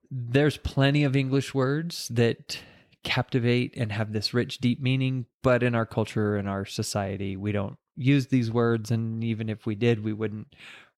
there's plenty of English words that captivate and have this rich, deep meaning. But in our culture, in our society, we don't use these words. And even if we did, we wouldn't